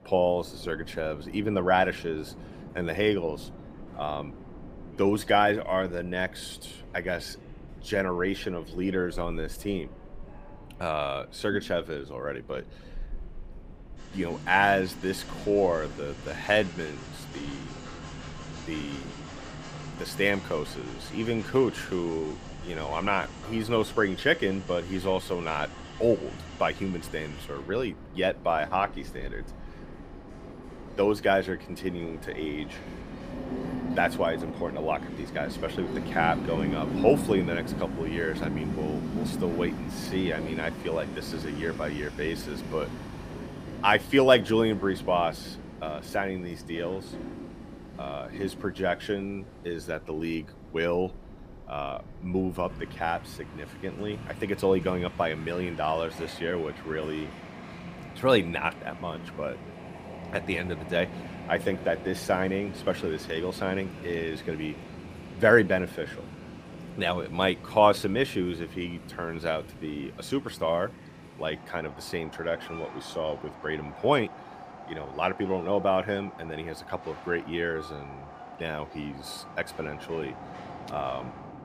Pauls, the Sergachevs, even the Radishes and the Hagels. Um those guys are the next, I guess, generation of leaders on this team. Uh Sergachev is already, but you know, as this core, the the headmans, the the the Stamcoses, even coach who, you know, I'm not, he's no spring chicken, but he's also not old by human standards or really yet by hockey standards those guys are continuing to age that's why it's important to lock up these guys especially with the cap going up hopefully in the next couple of years I mean we'll we'll still wait and see I mean I feel like this is a year by year basis but I feel like Julian brees boss uh signing these deals uh his projection is that the league will, uh, move up the cap significantly i think it's only going up by a million dollars this year which really it's really not that much but at the end of the day i think that this signing especially this hagel signing is going to be very beneficial now it might cause some issues if he turns out to be a superstar like kind of the same tradition what we saw with braden point you know a lot of people don't know about him and then he has a couple of great years and now he's exponentially um,